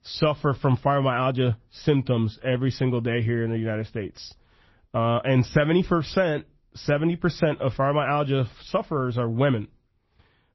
suffer from fibromyalgia symptoms every single day here in the United States, uh, and seventy percent seventy percent of fibromyalgia sufferers are women.